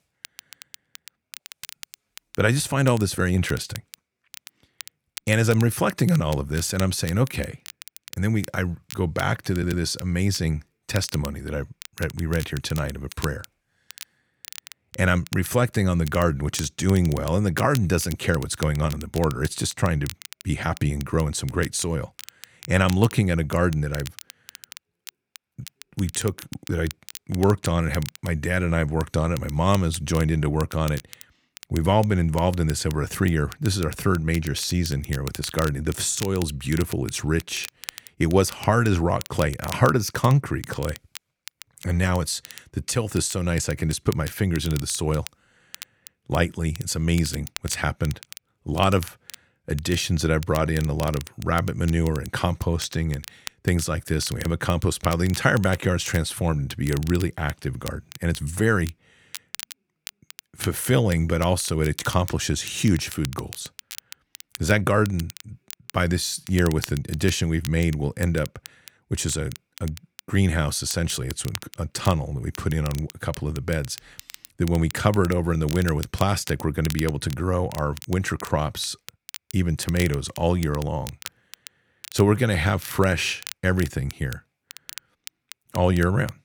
But I just find all this very interesting. And as I'm reflecting on all of this, and I'm saying, okay, and then we I go back to this amazing testimony that I read, we read here tonight of a prayer. And I'm reflecting on the garden, which is doing well. And the garden doesn't care what's going on in the border. It's just trying to be happy and grow in some great soil. And I'm looking at a garden that I've we took that I worked on and have my dad and I have worked on it. My mom has joined in to work on it. We've all been involved in this over a three-year. This is our third major season here with this garden. The soil's beautiful; it's rich. It was hard as rock clay, hard as concrete clay, and now it's the tilth is so nice I can just put my fingers into the soil lightly. It's amazing what's happened. A lot of additions that I've brought in, a lot of rabbit manure and composting and things like this. And we have a compost pile. The entire backyard's transformed into be a really active garden, and it's very. Fulfilling, but also it accomplishes huge food goals. Is that garden by this year, with the addition we've made, will end up, which is a, a greenhouse essentially. It's a tunnel that we put in on a couple of the beds. That when we cover it over in the winter with plastic, we're going to be able to grow our winter crops, even tomatoes, all year long. So we're going to have fresh everything here all year round